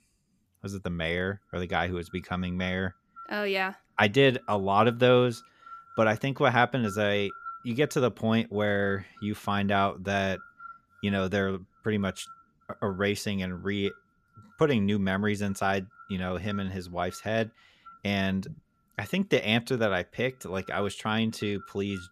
was it the mayor or the guy who was becoming mayor oh yeah i did a lot of those but i think what happened is i you get to the point where you find out that you know they're pretty much erasing and re-putting new memories inside you know him and his wife's head and i think the answer that i picked like i was trying to please